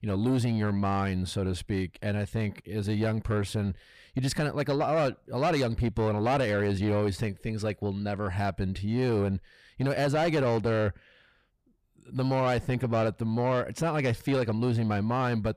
you know losing your mind so to speak and I think as a young person you just kind of like a lot, a lot a lot of young people in a lot of areas you always think things like will never happen to you and you know as I get older the more I think about it the more it's not like I feel like I'm losing my mind